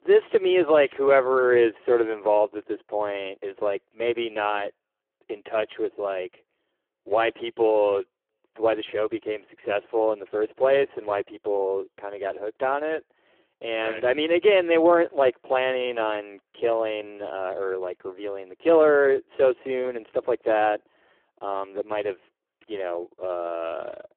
This to me is like whoever is sort of involved at this point is like maybe not in touch with like why people why the show became successful in the first place and why people kind of got hooked on it. And right. I mean, again, they weren't like planning on killing uh, or like revealing the killer so soon and stuff like that. Um, that might have, you know, uh,